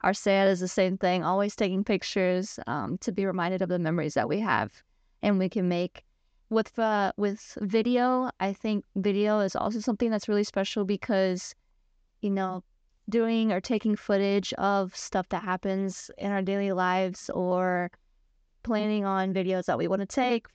Our sad is the same thing, always taking pictures um, to be reminded of the memories that we have. And we can make with uh, with video i think video is also something that's really special because you know doing or taking footage of stuff that happens in our daily lives or planning on videos that we want to take